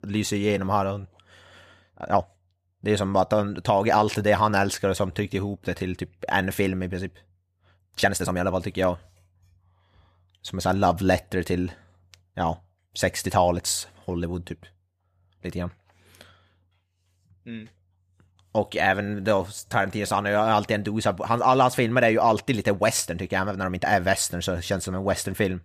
lyser igenom här. Och, ja. Det är som att han tagit allt det han älskar och som tryckt ihop det till typ en film i princip. Känns det som i alla fall tycker jag. Som en sån här love letter till, ja, 60-talets Hollywood typ. Lite grann. Mm. Och även då, Tarantino han är alltid en dusa. Alla hans filmer är ju alltid lite western tycker jag. Även när de inte är western så känns det som en westernfilm.